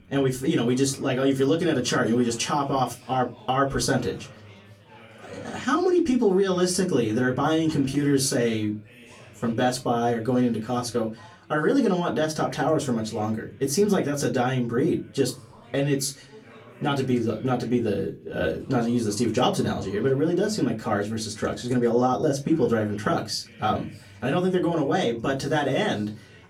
and we, you know, we just like if you're looking at a chart and you know, we just chop off our our percentage. How many people, realistically, that are buying computers, say, from Best Buy or going into Costco, are really going to want desktop towers for much longer? It seems like that's a dying breed. Just, and it's not to be the, not to be the uh, not to use the Steve Jobs analogy here, but it really does seem like cars versus trucks. There's going to be a lot less people driving trucks, um, and I don't think they're going away. But to that end.